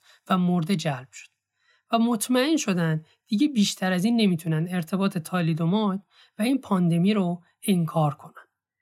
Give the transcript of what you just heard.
و مرده جلب شد. و مطمئن شدن دیگه بیشتر از این نمیتونن ارتباط تالید و و این پاندمی رو انکار کنن.